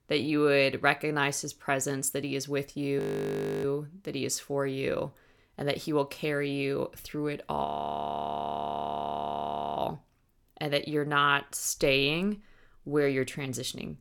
that you would recognize his presence, that he is with you, that he is for you, and that he will carry you through it all. And that you're not staying where you're transitioning